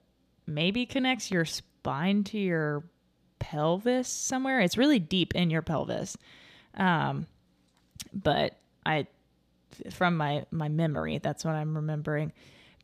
maybe connects your spine to your pelvis somewhere. It's really deep in your pelvis, um, but I, from my my memory, that's what I'm remembering.